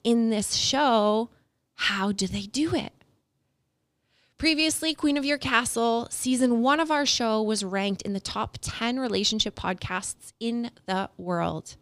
in this show, how do they do it? Previously, Queen of Your Castle, season one of our show, was ranked in the top 10 relationship podcasts in the world.